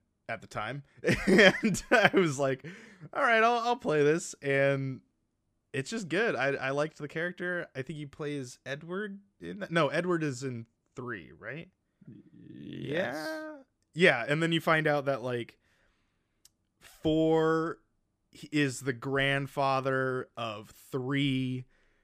at the time. And I was like, all right, I'll, I'll play this. And it's just good. I, I liked the character. I think he plays Edward. in the, No, Edward is in three, right? Yes. Yeah. Yeah. And then you find out that like four is the grandfather of three,